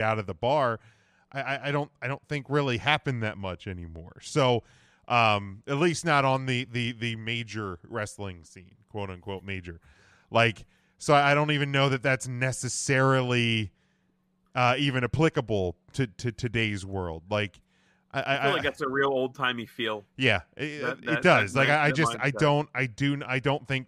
out of the bar, I, I, I don't, I don't think really happened that much anymore. So, um, at least not on the, the, the major wrestling scene, quote unquote major. Like, so I, I don't even know that that's necessarily uh, even applicable to to today's world. Like, I, I, I feel like I, that's a real old timey feel. Yeah, it, that, it that, does. Like, like I, I just, I that. don't, I do, I don't